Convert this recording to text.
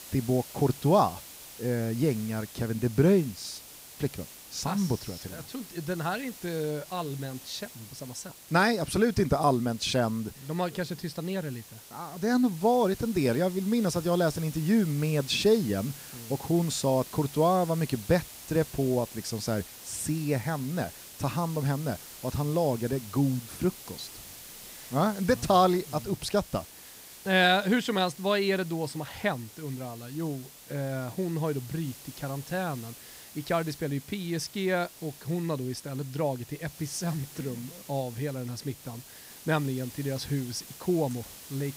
Thibaut Courtois, gängar-Kevin De Bruyns flickvän. Sambo Ass, tror jag till och med. Jag tror inte Den här är inte allmänt känd på samma sätt. Nej, absolut inte allmänt känd. De har kanske tystat ner det lite? Det har nog varit en del, jag vill minnas att jag läste en intervju med tjejen, och hon sa att Courtois var mycket bättre på att liksom så här se henne, ta hand om henne, och att han lagade god frukost. En Detalj att uppskatta. Eh, hur som helst, vad är det då som har hänt, under alla? Jo, eh, hon har ju då brutit karantänen. I Icardi spelar ju PSG och hon har då istället dragit till epicentrum av hela den här smittan. Nämligen till deras hus i Como.